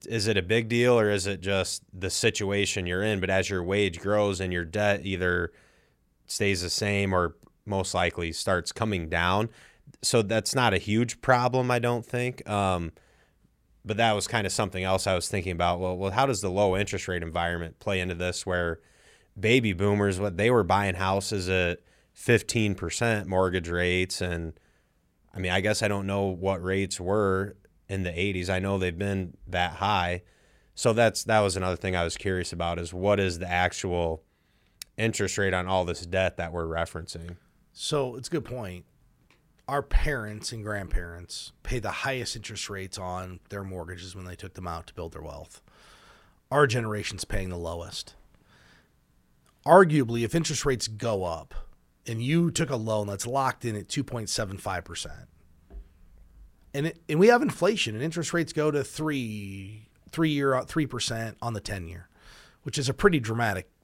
is it a big deal or is it just the situation you're in but as your wage grows and your debt either stays the same or most likely starts coming down so that's not a huge problem i don't think um but that was kind of something else i was thinking about well, well how does the low interest rate environment play into this where baby boomers what they were buying houses at 15% mortgage rates and I mean, I guess I don't know what rates were in the 80s. I know they've been that high. So that's, that was another thing I was curious about is what is the actual interest rate on all this debt that we're referencing? So it's a good point. Our parents and grandparents pay the highest interest rates on their mortgages when they took them out to build their wealth. Our generation's paying the lowest. Arguably, if interest rates go up, and you took a loan that's locked in at two point seven five percent, and we have inflation and interest rates go to three three year three percent on the ten year, which is a pretty dramatic